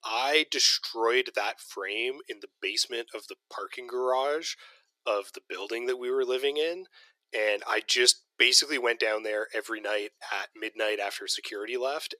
i destroyed that frame in the basement of the parking garage of the building that we were living in and i just basically went down there every night at midnight after security left